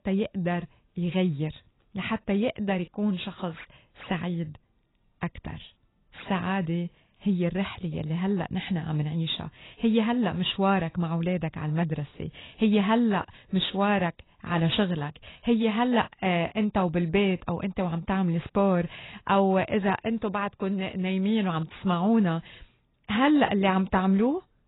يقدر يغير لحتى يقدر يكون شخص سعيد اكثر السعاده هي الرحله اللي هلا نحن عم نعيشها هي هلا مشوارك مع اولادك على المدرسه هي هلا مشوارك على شغلك هي هلا آه انت وبالبيت او انت وعم تعمل سبور او اذا انتوا بعدكم نايمين وعم تسمعونا هلا اللي عم تعملوه